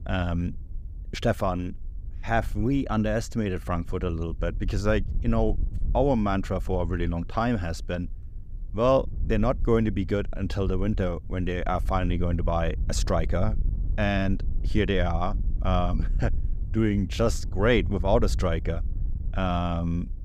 Stefan. Have we underestimated Frankfurt a little bit? Because, like, you know, our mantra for a really long time has been well, they're not going to be good until the winter when they are finally going to buy a striker. And here they are um, doing just great without a striker. Um,